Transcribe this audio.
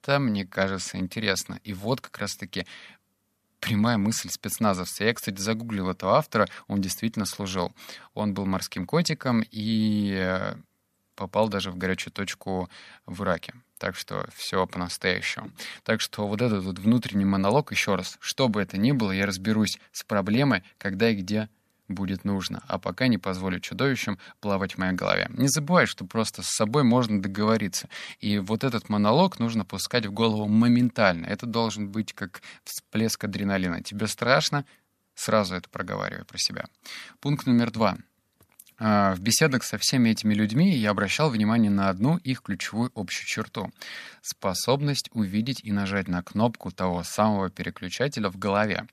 мне кажется, интересно. И вот как раз-таки прямая мысль спецназовца. Я, кстати, загуглил этого автора, он действительно служил. Он был морским котиком и попал даже в горячую точку в Ираке. Так что все по-настоящему. Так что вот этот вот внутренний монолог, еще раз, что бы это ни было, я разберусь с проблемой, когда и где будет нужно. А пока не позволю чудовищам плавать в моей голове. Не забывай, что просто с собой можно договориться. И вот этот монолог нужно пускать в голову моментально. Это должен быть как всплеск адреналина. Тебе страшно? Сразу это проговаривай про себя. Пункт номер два. В беседах со всеми этими людьми я обращал внимание на одну их ключевую общую черту — способность увидеть и нажать на кнопку того самого переключателя в голове.